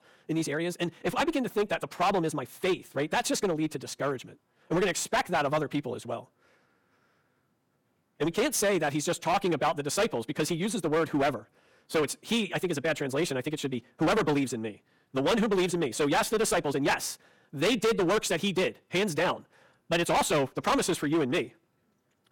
in these areas. And if I begin to think that the problem is my faith, right, that's just gonna lead to discouragement. And we're gonna expect that of other people as well. And we can't say that he's just talking about the disciples because he uses the word whoever. So it's he, I think, is a bad translation. I think it should be whoever believes in me, the one who believes in me. So, yes, the disciples, and yes, they did the works that he did, hands down. But it's also the promises for you and me.